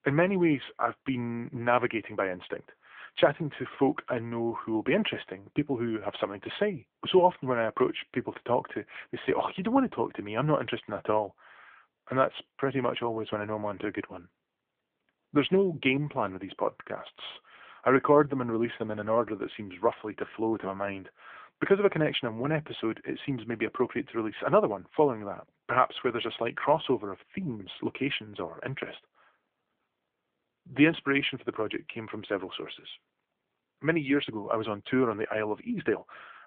in many ways i've been navigating by instinct chatting to folk I know who will be interesting, people who have something to say. So often when I approach people to talk to, they say, Oh, you don't want to talk to me, I'm not interested at all. And that's pretty much always when I know I'm onto a good one. There's no game plan with these podcasts. I record them and release them in an order that seems roughly to flow to my mind. Because of a connection in on one episode, it seems maybe appropriate to release another one following that, perhaps where there's a slight crossover of themes, locations, or interest the inspiration for the project came from several sources many years ago i was on tour on the isle of easdale